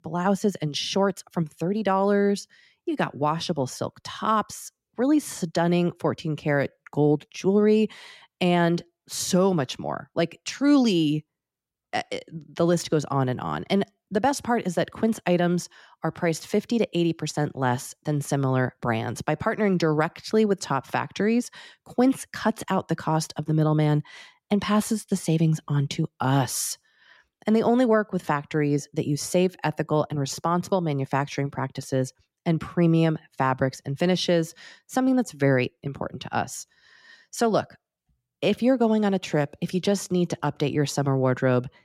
blouses and shorts from $30 you've got washable silk tops really stunning 14 karat gold jewelry and so much more like truly the list goes on and on and the best part is that Quince items are priced 50 to 80% less than similar brands. By partnering directly with top factories, Quince cuts out the cost of the middleman and passes the savings on to us. And they only work with factories that use safe, ethical, and responsible manufacturing practices and premium fabrics and finishes, something that's very important to us. So, look, if you're going on a trip, if you just need to update your summer wardrobe,